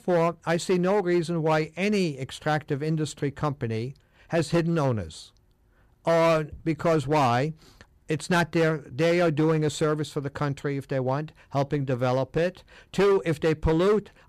I see no reason why any extractive industry company has hidden owners or because why it's not there they are doing a service for the country if they want helping develop it two if they pollute